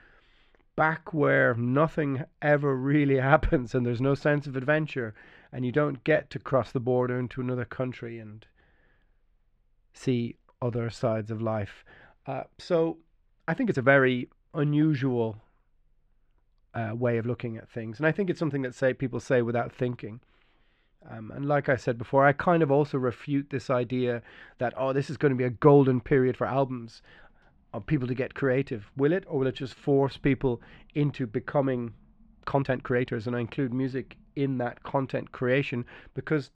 back where nothing ever really happens and there's no sense of adventure. And you don't get to cross the border into another country and see other sides of life. Uh, so I think it's a very unusual uh, way of looking at things and i think it's something that say people say without thinking um, and like i said before i kind of also refute this idea that oh this is going to be a golden period for albums of people to get creative will it or will it just force people into becoming content creators and i include music in that content creation because